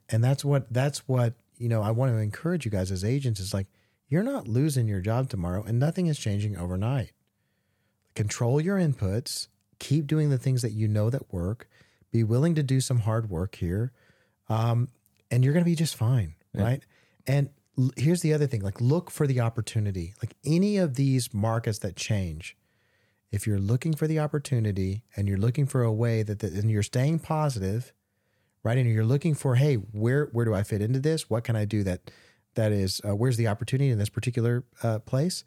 And that's what, that's what, you know, I want to encourage you guys as agents is like, you're not losing your job tomorrow and nothing is changing overnight. Control your inputs, keep doing the things that you know that work, be willing to do some hard work here. Um, and you're going to be just fine. Right. right? And l- here's the other thing like, look for the opportunity. Like any of these markets that change, if you're looking for the opportunity and you're looking for a way that the, and you're staying positive. Right, and you are looking for, hey, where where do I fit into this? What can I do that? That is, uh, where is the opportunity in this particular uh, place?